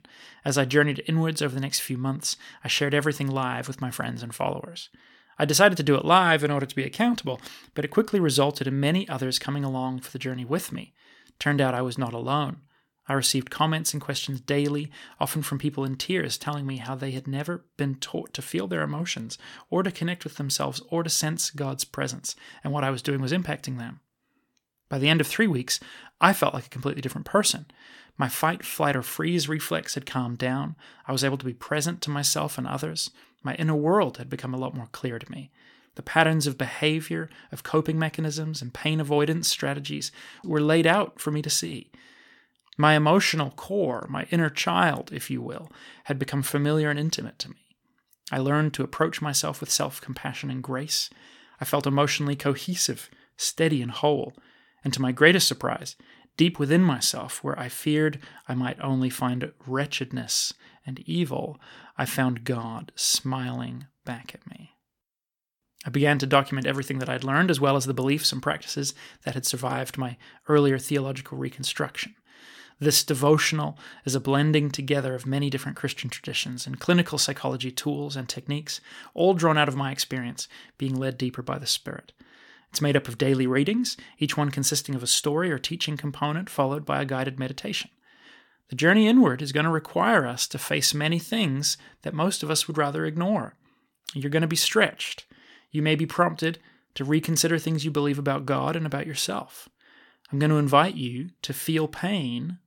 As I journeyed inwards over the next few months, I shared everything live with my friends and followers. I decided to do it live in order to be accountable, but it quickly resulted in many others coming along for the journey with me. Turned out I was not alone. I received comments and questions daily, often from people in tears, telling me how they had never been taught to feel their emotions or to connect with themselves or to sense God's presence, and what I was doing was impacting them. By the end of 3 weeks, I felt like a completely different person. My fight, flight or freeze reflex had calmed down. I was able to be present to myself and others. My inner world had become a lot more clear to me. The patterns of behavior, of coping mechanisms and pain avoidance strategies were laid out for me to see. My emotional core, my inner child, if you will, had become familiar and intimate to me. I learned to approach myself with self compassion and grace. I felt emotionally cohesive, steady, and whole. And to my greatest surprise, deep within myself, where I feared I might only find wretchedness and evil, I found God smiling back at me. I began to document everything that I'd learned, as well as the beliefs and practices that had survived my earlier theological reconstruction. This devotional is a blending together of many different Christian traditions and clinical psychology tools and techniques, all drawn out of my experience being led deeper by the Spirit. It's made up of daily readings, each one consisting of a story or teaching component, followed by a guided meditation. The journey inward is going to require us to face many things that most of us would rather ignore. You're going to be stretched. You may be prompted to reconsider things you believe about God and about yourself. I'm going to invite you to feel pain